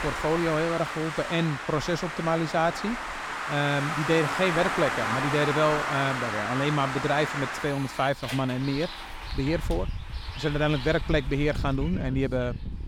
portfolio heel erg geholpen... en procesoptimalisatie. Um, die deden geen werkplekken, maar die deden wel... Uh, we alleen maar bedrijven met 250 man en meer beheer voor. Die zijn uiteindelijk werkplekbeheer gaan doen... en die hebben